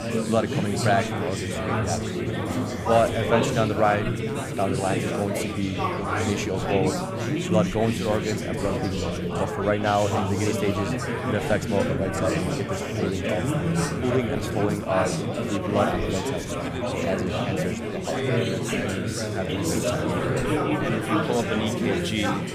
blood coming back from the organs to get reoxygenated. But eventually, down the right down the line, it's going to be an issue of both blood going to the organs and blood leaving the organs. But for right now, in the beginning stages, it affects more of the right side, and you get this pooling of pooling and slowing of the blood on the right side of your body so as it enters the heart and that's you're yeah. going to have those main signs and symptoms and if you pull up an ekg